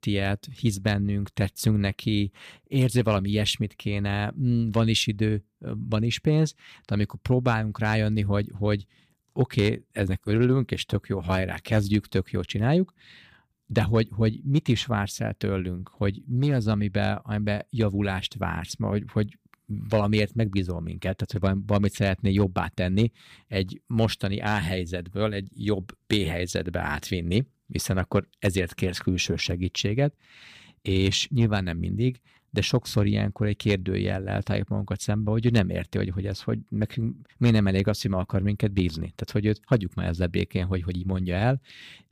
ilyet, hisz bennünk, tetszünk neki, érzi valami ilyesmit kéne, van is idő, van is pénz, de amikor próbálunk rájönni, hogy, hogy oké, okay, eznek örülünk, és tök jó hajrá, kezdjük, tök jó csináljuk, de hogy, hogy mit is vársz el tőlünk, hogy mi az, amiben, amiben javulást vársz, hogy, hogy valamiért megbízol minket, tehát hogy valamit szeretné jobbá tenni, egy mostani A helyzetből egy jobb B helyzetbe átvinni, hiszen akkor ezért kérsz külső segítséget, és nyilván nem mindig, de sokszor ilyenkor egy kérdőjellel tájék magunkat szembe, hogy ő nem érti, hogy, hogy ez, hogy nekünk mi nem elég azt, hogy akar minket bízni. Tehát, hogy őt hagyjuk már ezzel békén, hogy, hogy így mondja el.